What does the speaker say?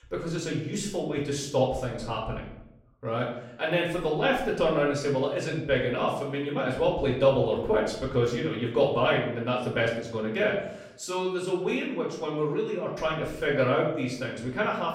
because it's a useful way to stop things happening. Right. And then for the left to turn around and say, well, it isn't big enough. I mean, you might as well play double or quits because, you know, you've got Biden and that's the best it's going to get. So there's a way in which, when we really are trying to figure out these things, we kind of